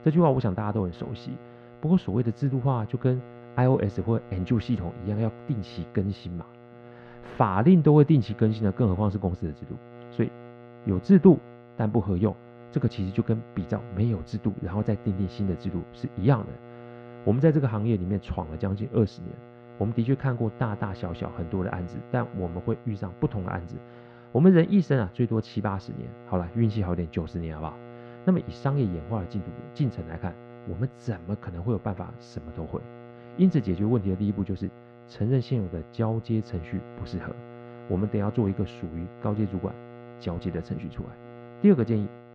这句话我想大家都很熟悉。不过所谓的制度化，就跟 iOS 或 Android 系统一样，要定期更新嘛。法令都会定期更新的，更何况是公司的制度，所以。有制度但不合用，这个其实就跟比较没有制度，然后再定定新的制度是一样的。我们在这个行业里面闯了将近二十年，我们的确看过大大小小很多的案子，但我们会遇上不同的案子。我们人一生啊，最多七八十年，好了，运气好点九十年，好不好？那么以商业演化的进度进程来看，我们怎么可能会有办法什么都会？因此，解决问题的第一步就是承认现有的交接程序不适合，我们得要做一个属于高阶主管。交接的程序出来。第二个建议